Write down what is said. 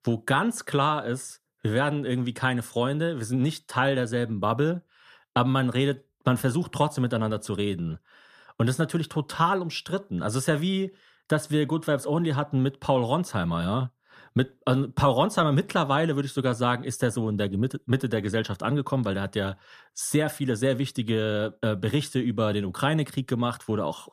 wo ganz klar ist, wir werden irgendwie keine Freunde, wir sind nicht Teil derselben Bubble, aber man redet, man versucht trotzdem miteinander zu reden und das ist natürlich total umstritten. Also es ist ja wie dass wir Good Vibes Only hatten mit Paul Ronsheimer, ja? Mit also Paul Ronsheimer, mittlerweile würde ich sogar sagen, ist er so in der Mitte, Mitte der Gesellschaft angekommen, weil er hat ja sehr viele sehr wichtige äh, Berichte über den Ukraine-Krieg gemacht, wurde auch